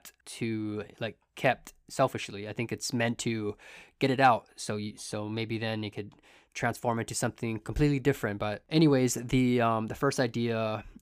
to like kept selfishly. I think it's meant to get it out. So you, so maybe then you could transform it to something completely different. But anyways, the um the first idea